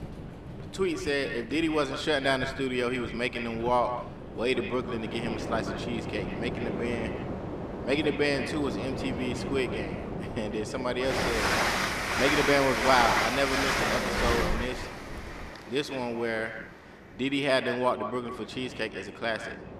the tweet said if diddy wasn't shutting down the studio he was making them walk way to brooklyn to get him a slice of cheesecake making the band making the band too was mtv squid game and then somebody else said making the band was wild i never missed an episode and this this one where diddy had them walk to brooklyn for cheesecake is a classic